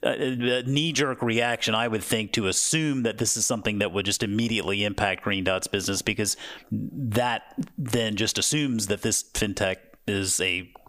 a, a knee-jerk reaction i would think to assume that this is something that would just immediately impact green dot's business because that then just assumes that this fintech is a